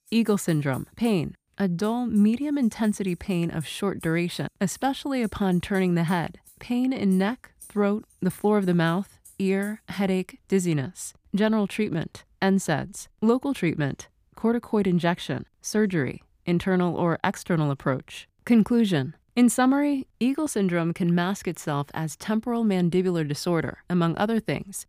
Eagle syndrome. Pain. A dull medium intensity pain of short duration, especially upon turning the head. Pain in neck, throat, the floor of the mouth, ear, headache, dizziness. General treatment. NSAIDs. Local treatment. Corticoid injection. Surgery. Internal or external approach. Conclusion In summary, Eagle syndrome can mask itself as temporal mandibular disorder, among other things,